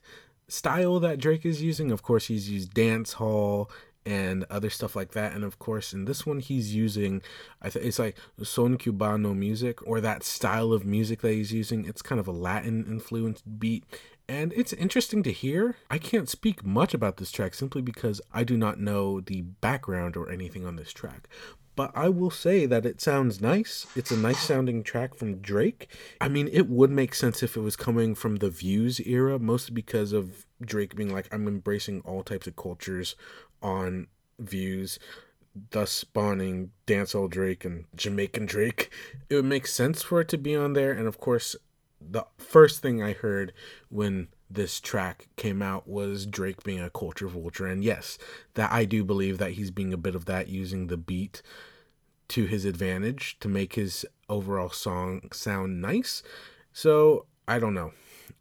style that Drake is using. Of course he's used dance hall and other stuff like that and of course in this one he's using I think it's like son cubano music or that style of music that he's using it's kind of a latin influenced beat and it's interesting to hear i can't speak much about this track simply because i do not know the background or anything on this track but i will say that it sounds nice it's a nice sounding track from drake i mean it would make sense if it was coming from the views era mostly because of drake being like i'm embracing all types of cultures on views, thus spawning Dancehall Drake and Jamaican Drake. It would make sense for it to be on there. And of course, the first thing I heard when this track came out was Drake being a culture vulture. And yes, that I do believe that he's being a bit of that, using the beat to his advantage to make his overall song sound nice. So I don't know.